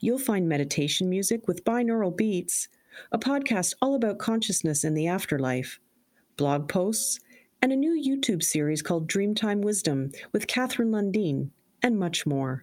you'll find meditation music with binaural beats, a podcast all about consciousness in the afterlife, blog posts, and a new YouTube series called Dreamtime Wisdom with Catherine Lundeen, and much more.